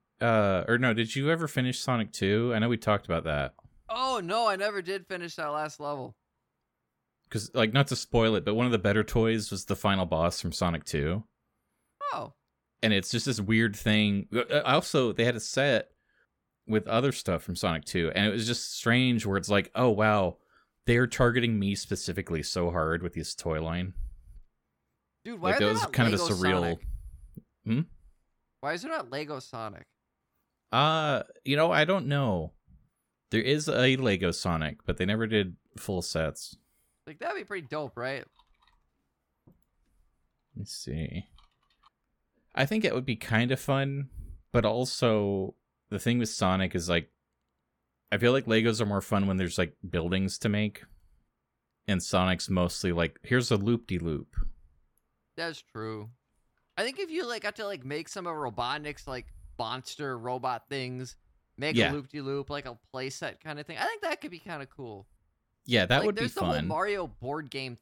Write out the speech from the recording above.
Uh, or no? Did you ever finish Sonic Two? I know we talked about that. Oh no, I never did finish that last level. Because, like, not to spoil it, but one of the better toys was the final boss from Sonic Two. Oh. And it's just this weird thing. Also, they had a set with other stuff from Sonic 2, and it was just strange where it's like, oh, wow, they're targeting me specifically so hard with this toy line. Dude, why is like, there not kind Lego a surreal... Sonic? Hmm? Why is there not Lego Sonic? Uh, you know, I don't know. There is a Lego Sonic, but they never did full sets. Like, that'd be pretty dope, right? Let's see. I think it would be kind of fun, but also... The thing with Sonic is, like, I feel like Legos are more fun when there's, like, buildings to make. And Sonic's mostly like, here's a loop de loop. That's true. I think if you, like, got to, like, make some of Robotnik's, like, monster robot things, make yeah. a loop de loop, like, a playset kind of thing, I think that could be kind of cool. Yeah, that like, would be the fun. There's the whole Mario board game